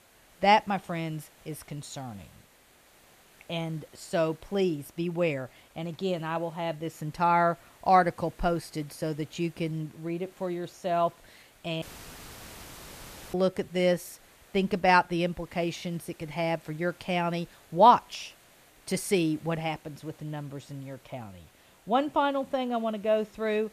That, my friends, is concerning. And so, please beware. And again, I will have this entire article posted so that you can read it for yourself. And look at this, think about the implications it could have for your county. Watch to see what happens with the numbers in your county. One final thing I want to go through,